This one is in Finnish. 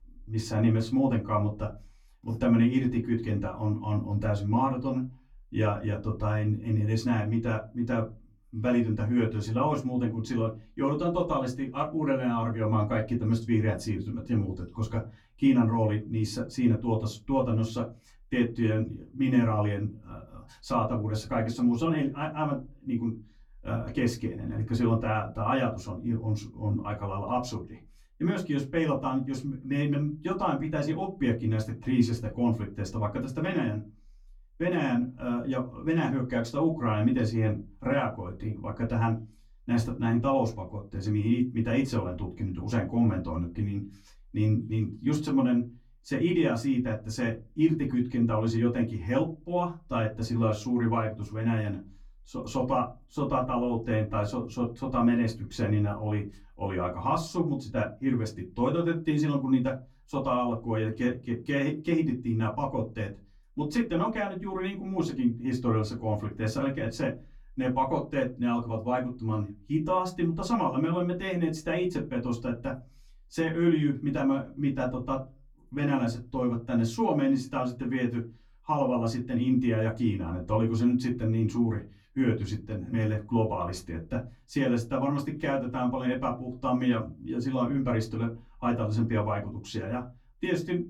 missään nimessä muutenkaan, mutta, mutta, tämmöinen irtikytkentä on, on, on täysin mahdoton ja, ja tota, en, en, edes näe, mitä, mitä välitöntä hyötyä sillä olisi muuten, kun silloin joudutaan totaalisti ar- uudelleen arvioimaan kaikki tämmöiset vihreät siirtymät ja muut, koska Kiinan rooli niissä siinä tuotas- tuotannossa, tiettyjen mineraalien äh, saatavuudessa, kaikessa muussa on aivan ä- äh, niin äh, keskeinen. Eli silloin tämä ajatus on, on, on aika lailla absurdi. Ja myöskin jos peilataan, jos me, me jotain pitäisi oppiakin näistä kriisistä, konflikteista, vaikka tästä Venäjän Venäjän ö, ja Venäjän hyökkäyksestä Ukrainaan ja miten siihen reagoitiin, vaikka tähän näistä, näihin talouspakotteisiin, mihin it, mitä itse olen tutkinut ja usein kommentoinutkin, niin, niin, niin just semmoinen se idea siitä, että se irtikytkintä olisi jotenkin helppoa tai että sillä olisi suuri vaikutus Venäjän so, sota, sotatalouteen tai so, so, sotamenestykseen, niin oli oli aika hassu, mutta sitä hirveästi Toitotettiin silloin, kun niitä sota alkoi ja ke, ke, ke, kehitettiin nämä pakotteet, mutta sitten on käynyt juuri niin kuin muissakin historiallisissa konflikteissa, eli se, ne pakotteet ne alkavat vaikuttamaan hitaasti, mutta samalla me olemme tehneet sitä itsepetosta, että se öljy, mitä, mä, mitä tota, venäläiset toivat tänne Suomeen, niin sitä on sitten viety halvalla sitten Intiaan ja Kiinaan, että oliko se nyt sitten niin suuri hyöty sitten meille globaalisti, että siellä sitä varmasti käytetään paljon epäpuhtaammin ja, ja sillä on ympäristölle haitallisempia vaikutuksia ja Tietysti